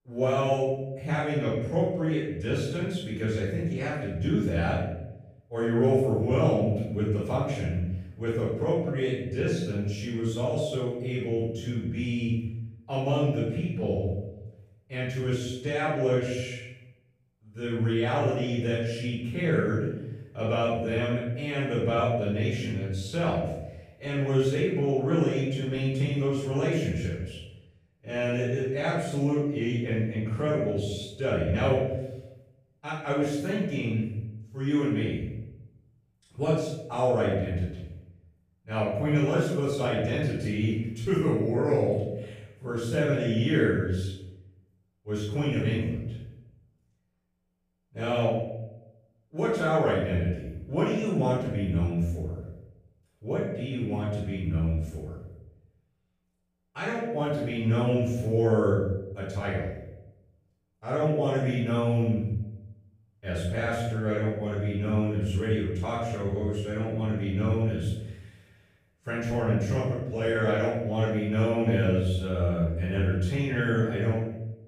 while having appropriate distance, because I think you have to do that or you're overwhelmed with the function, with appropriate distance, she was also able to be among the people and to establish the reality that she cared about them and about the nation itself and was able really to maintain those relationships and it, it absolutely an incredible study now I, I was thinking for you and me what's our identity now queen elizabeth's identity to the world for 70 years was queen of england now what's our identity what do you want to be known for what do you want to be known for I don't want to be known for a title. I don't want to be known as pastor, I don't want to be known as radio talk show host, I don't want to be known as french horn and trumpet player, I don't want to be known as uh, an entertainer. I don't